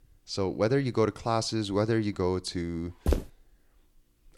So, whether you go to classes, whether you go to